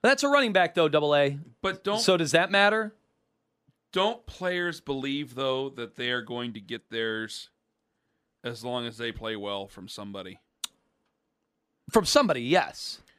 that's a running back though double a but don't so does that matter don't players believe though that they are going to get theirs as long as they play well from somebody from somebody yes